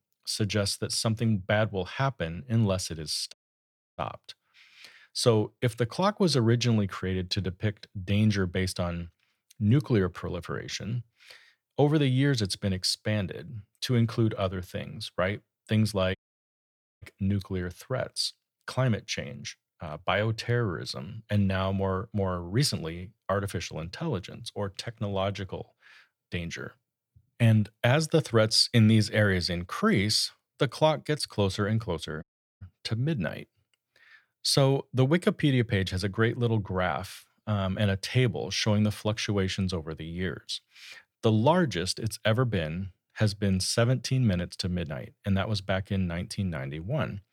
suggests that something bad will happen unless it is stopped. So, if the clock was originally created to depict danger based on nuclear proliferation, over the years it's been expanded to include other things, right? Things like nuclear threats, climate change, uh, bioterrorism, and now more, more recently, artificial intelligence or technological danger. And as the threats in these areas increase, the clock gets closer and closer to midnight. So the Wikipedia page has a great little graph um, and a table showing the fluctuations over the years. The largest it's ever been. Has been 17 minutes to midnight, and that was back in